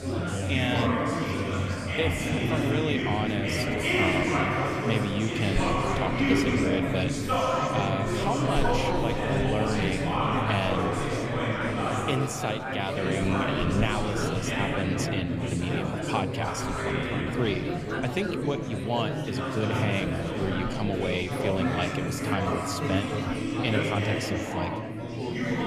and if if i'm really honest um maybe you can talk to this in grid but uh how much like learning and insight gathering and analysis happens in the medium of podcast in 2023. I think what you want is a good hang where you come away feeling like it was time worth spent in a context of like